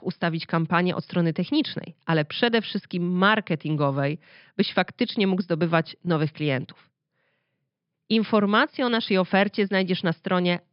ustawić kampanię od strony technicznej, ale przede wszystkim marketingowej, byś faktycznie mógł zdobywać nowych klientów. Informacje o naszej ofercie znajdziesz na stronie